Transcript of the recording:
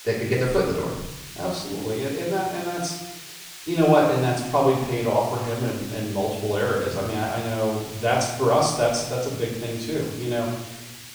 that could get their foot in the door absolutely and, and that and that's you know what and that's probably paid off for him in, in multiple areas i mean I, I know that's for us that's that's a big thing too you know